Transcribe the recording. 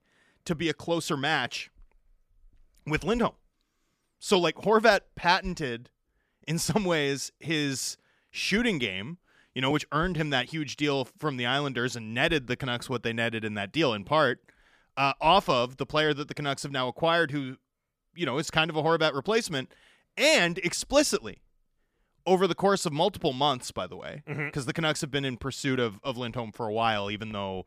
to be a closer match with Lindholm. So, like, Horvat patented, in some ways, his shooting game. You know, which earned him that huge deal from the Islanders and netted the Canucks what they netted in that deal, in part, uh, off of the player that the Canucks have now acquired, who, you know, is kind of a Horvat replacement. And explicitly, over the course of multiple months, by the way, because mm-hmm. the Canucks have been in pursuit of, of Lindholm for a while, even though